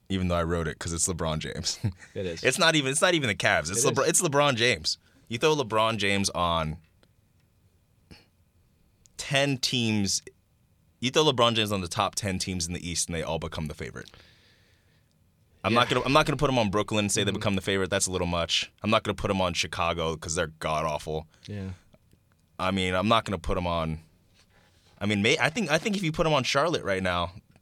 even though I wrote it because it's LeBron James. it is. It's not even. It's not even the Cavs. It's it LeBron. Is. It's LeBron James. You throw LeBron James on ten teams. in... You throw LeBron James on the top ten teams in the East, and they all become the favorite. I'm, yeah. not, gonna, I'm not gonna put them on Brooklyn and say mm-hmm. they become the favorite. That's a little much. I'm not gonna put them on Chicago because they're god awful. Yeah. I mean, I'm not gonna put them on. I mean, may, I think I think if you put them on Charlotte right now,